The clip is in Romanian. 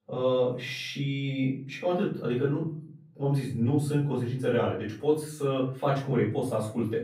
și... și cam atât. Adică nu cum am zis, nu sunt consecințe reale, deci poți să faci cum vrei, poți să asculti de